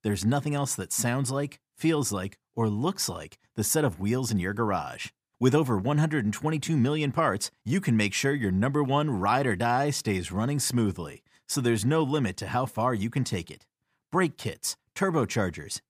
There's nothing else that sounds like, feels like, or looks like the set of wheels in your garage. With over 122 million parts, you can make sure your number one ride or die stays running smoothly, so there's no limit to how far you can take it. Brake kits, turbochargers,